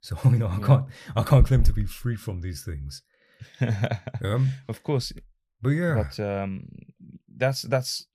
so you know i yeah. can't I can't claim to be free from these things um, of course but yeah but um that's that's